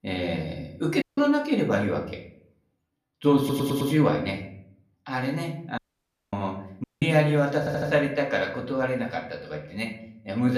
えー、受けらなければいいわけ。贈収賄ね。あれね、あー、無理やり渡されたから断れなかったとか言ってね、無